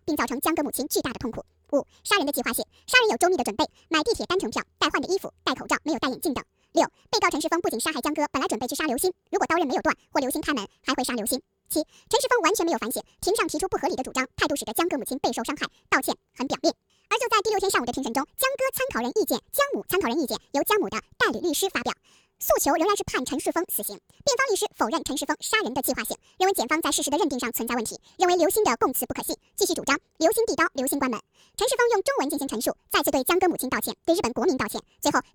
，并造成江哥母亲巨大的痛苦。五、杀人的计划性，杀人有周密的准备，买地铁单程票，带换的衣服，戴口罩，没有戴眼镜等。六、被告陈世峰不仅杀害江哥，本来准备去杀刘鑫，如果刀刃没有断或刘鑫开门，还会杀刘鑫。七，陈世峰完全没有反省，庭上提出不合理的主张，态度使得江哥母亲备受伤害，道歉很表面。而就在第六天上午的庭审中，江哥参考人意见，江母参考人意见由江母的代理律师发表，诉求仍然是判陈世峰死刑。辩方律师否认陈世峰杀人的计划性，认为检方在事实的认定上存在问题，认为刘星的供词不可信，继续主张。刘星递刀，刘星关门。陈世峰用中文进行陈述，再次对江歌母亲道歉，对日本国民道歉。最后